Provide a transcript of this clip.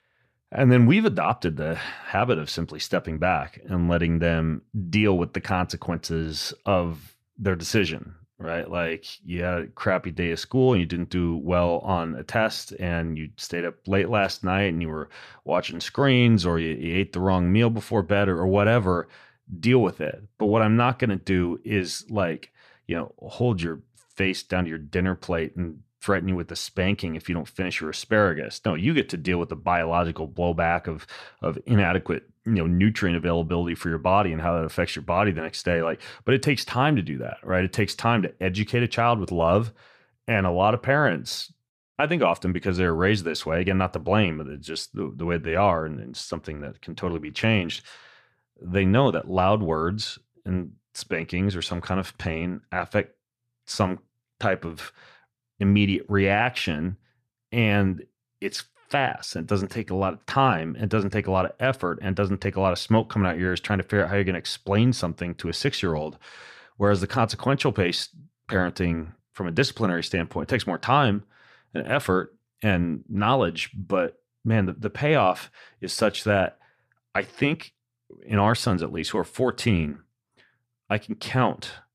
And then we've adopted the habit of simply stepping back and letting them deal with the consequences of their decision. Right. Like you had a crappy day of school and you didn't do well on a test and you stayed up late last night and you were watching screens or you, you ate the wrong meal before bed or whatever, deal with it. But what I'm not going to do is, like, you know, hold your face down to your dinner plate and threaten you with the spanking if you don't finish your asparagus. No, you get to deal with the biological blowback of of inadequate, you know, nutrient availability for your body and how that affects your body the next day. Like, but it takes time to do that, right? It takes time to educate a child with love. And a lot of parents I think often because they're raised this way, again, not to blame, but it's just the, the way they are and, and something that can totally be changed. They know that loud words and spankings or some kind of pain affect some type of immediate reaction and it's fast and it doesn't take a lot of time and it doesn't take a lot of effort and it doesn't take a lot of smoke coming out of your ears trying to figure out how you're going to explain something to a 6-year-old whereas the consequential based parenting from a disciplinary standpoint takes more time and effort and knowledge but man the the payoff is such that i think in our sons at least who are 14 i can count